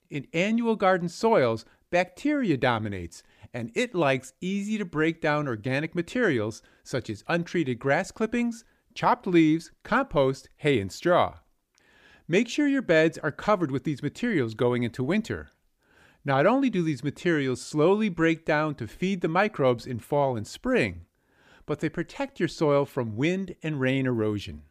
In annual garden soils, Bacteria dominates and it likes easy to break down organic materials such as untreated grass clippings, chopped leaves, compost, hay, and straw. Make sure your beds are covered with these materials going into winter. Not only do these materials slowly break down to feed the microbes in fall and spring, but they protect your soil from wind and rain erosion.